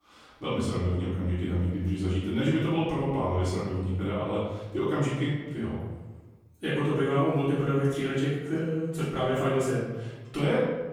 Velmi srandovní okamžiky tam někdy můžeš zažít. Ne, že by to bylo prvoplánově srandovní, teda, ale ty okamžiky, ty jo jako to bývá u multiplayerových stříleček, což právě Final je. To, je.